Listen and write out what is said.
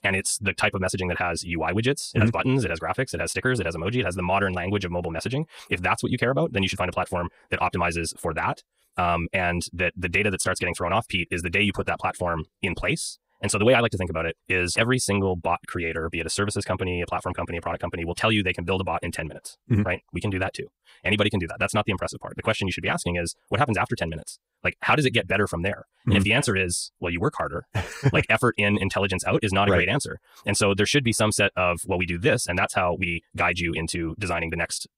And it's the type of messaging that has UI widgets. It mm-hmm. has buttons, it has graphics, it has stickers, it has emoji, it has the modern language of mobile messaging. If that's what you care about, then you should find a platform that optimizes for that. Um, and that the data that starts getting thrown off, Pete, is the day you put that platform in place. And so the way I like to think about it is every single bot creator, be it a services company, a platform company, a product company, will tell you they can build a bot in 10 minutes, mm-hmm. right? We can do that too. Anybody can do that. That's not the impressive part. The question you should be asking is what happens after 10 minutes? Like, how does it get better from there? Mm-hmm. And if the answer is, well, you work harder, like, effort in, intelligence out is not a right. great answer. And so there should be some set of, well, we do this, and that's how we guide you into designing the next.